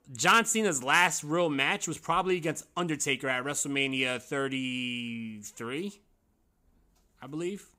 John Cena's last real match was probably against Undertaker at WrestleMania 33, I believe,